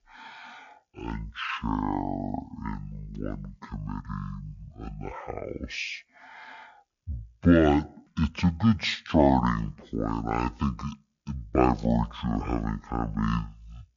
and chair in one committee in the house. But it's a good starting point. I think by virtue of having kind of